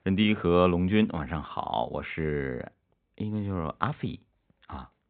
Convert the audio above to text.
任迪和龙君晚上好，我是应该就是阿飞啊